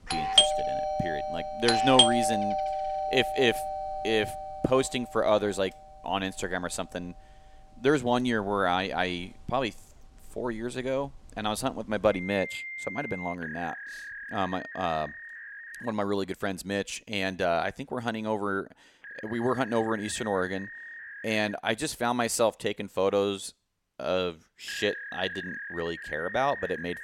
be interested in it. Period. Like there's no reason if if if posting for others like on Instagram or something. There's one year where I I probably 4 years ago and I was hunting with my buddy Mitch. So it might have been longer than that. Uh, my, uh, one of my really good friends Mitch and uh, I think we're hunting over we were hunting over in Eastern Oregon and I just found myself taking photos of shit I didn't really care about, but it made